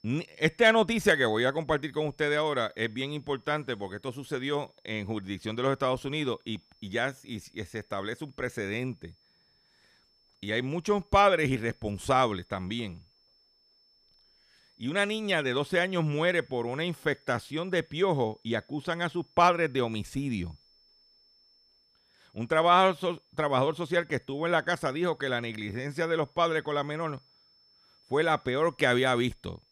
esta noticia que voy a compartir con ustedes ahora es bien importante porque esto sucedió en jurisdicción de los Estados Unidos y, y ya y, y se establece un precedente. Y hay muchos padres irresponsables también. Y una niña de 12 años muere por una infectación de piojo y acusan a sus padres de homicidio. Un trabajador, so, trabajador social que estuvo en la casa dijo que la negligencia de los padres con la menor fue la peor que había visto.